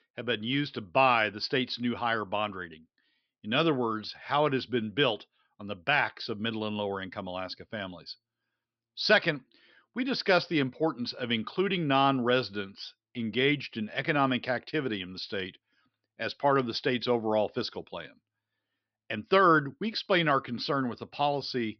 have been used to buy the state's new higher bond rating. In other words, how it has been built. On the backs of middle and lower income Alaska families. Second, we discuss the importance of including non residents engaged in economic activity in the state as part of the state's overall fiscal plan. And third, we explain our concern with the policy